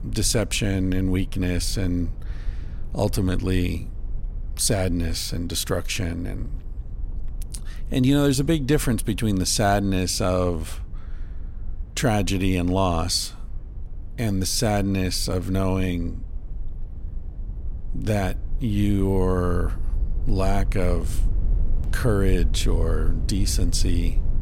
deception and weakness and ultimately. Sadness and destruction. And, and, you know, there's a big difference between the sadness of tragedy and loss and the sadness of knowing that your lack of courage or decency